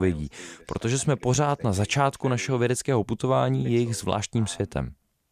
protože jsme pořád na začátku našeho vědeckého putování jejich zvláštním světem.